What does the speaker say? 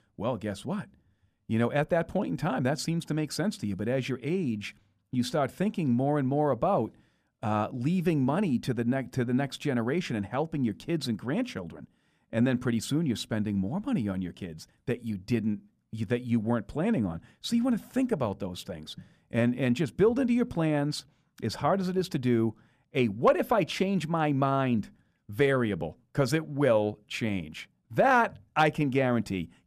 Well, guess what? You know, at that point in time, that seems to make sense to you. But as you age, you start thinking more and more about uh, leaving money to the next to the next generation and helping your kids and grandchildren. And then pretty soon, you're spending more money on your kids that you didn't you, that you weren't planning on. So you want to think about those things and, and just build into your plans. As hard as it is to do, a what if I change my mind variable, because it will change. That I can guarantee.